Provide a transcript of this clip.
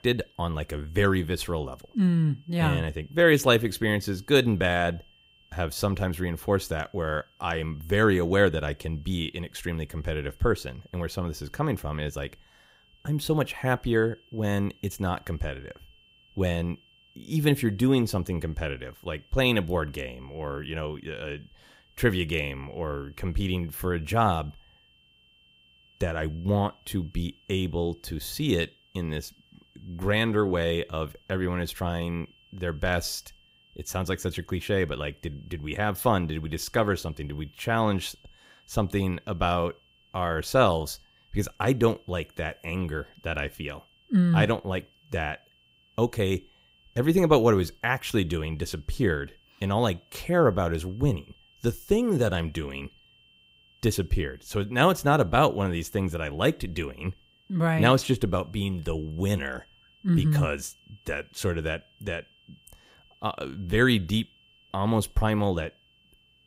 on like a very visceral level mm, yeah and I think various life experiences good and bad have sometimes reinforced that where I am very aware that I can be an extremely competitive person, and where some of this is coming from is like i'm so much happier when it's not competitive when even if you're doing something competitive like playing a board game or you know a trivia game or competing for a job that i want to be able to see it in this grander way of everyone is trying their best it sounds like such a cliche but like did, did we have fun did we discover something did we challenge something about ourselves because I don't like that anger that I feel. Mm. I don't like that okay, everything about what I was actually doing disappeared and all I care about is winning. The thing that I'm doing disappeared. So now it's not about one of these things that I liked doing. Right. Now it's just about being the winner mm-hmm. because that sort of that that uh, very deep almost primal that